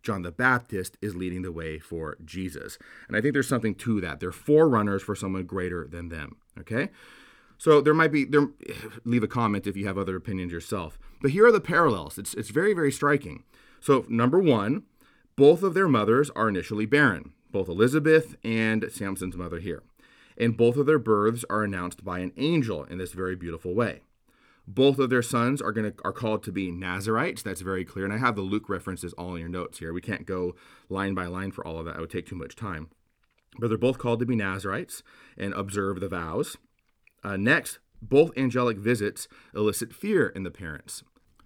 John the Baptist is leading the way for Jesus. And I think there's something to that. They're forerunners for someone greater than them. Okay? So there might be there leave a comment if you have other opinions yourself. But here are the parallels. It's, it's very, very striking. So number one, both of their mothers are initially barren, both Elizabeth and Samson's mother here. And both of their births are announced by an angel in this very beautiful way. Both of their sons are going are called to be Nazarites. That's very clear, and I have the Luke references all in your notes here. We can't go line by line for all of that; it would take too much time. But they're both called to be Nazarites and observe the vows. Uh, next, both angelic visits elicit fear in the parents.